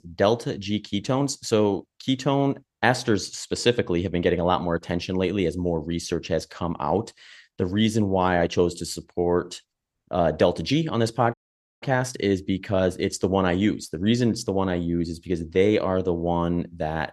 Delta G ketones. So, ketone esters specifically have been getting a lot more attention lately as more research has come out. The reason why I chose to support uh, Delta G on this podcast is because it's the one I use. The reason it's the one I use is because they are the one that